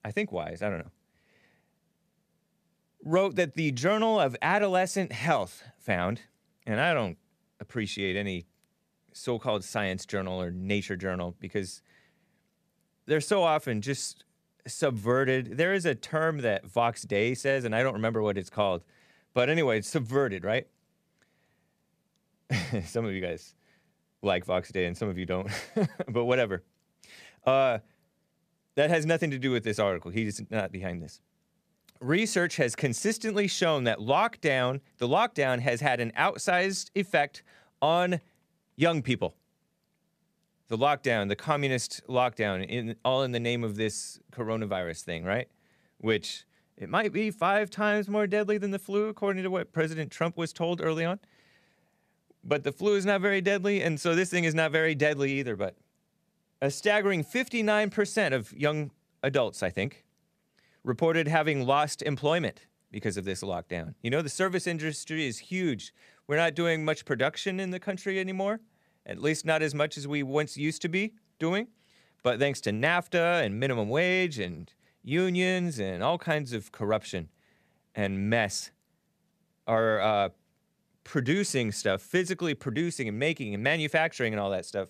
I think wise, I don't know, wrote that the Journal of Adolescent Health found, and I don't appreciate any so-called science journal or nature journal, because they're so often just subverted. There is a term that Vox Day says, and I don't remember what it's called, but anyway, it's subverted, right? some of you guys like Vox Day and some of you don't, but whatever. Uh, that has nothing to do with this article. He's not behind this. Research has consistently shown that lockdown, the lockdown has had an outsized effect on Young people. The lockdown, the communist lockdown, in, all in the name of this coronavirus thing, right? Which it might be five times more deadly than the flu, according to what President Trump was told early on. But the flu is not very deadly, and so this thing is not very deadly either. But a staggering 59% of young adults, I think, reported having lost employment because of this lockdown. You know, the service industry is huge. We're not doing much production in the country anymore. At least not as much as we once used to be doing. But thanks to NAFTA and minimum wage and unions and all kinds of corruption and mess, our uh, producing stuff, physically producing and making and manufacturing and all that stuff,